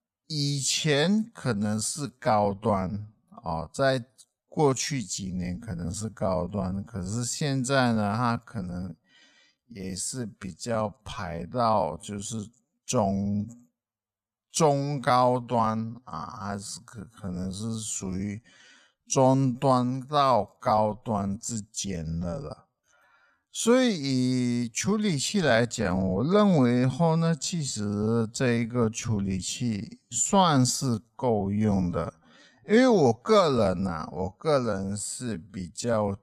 以前可能是高端啊、哦，在过去几年可能是高端，可是现在呢，它可能也是比较排到就是中中高端啊，还是可能是属于中端到高端之间的了。所以，以处理器来讲，我认为以后呢，其实这一个处理器算是够用的。因为我个人呢、啊，我个人是比较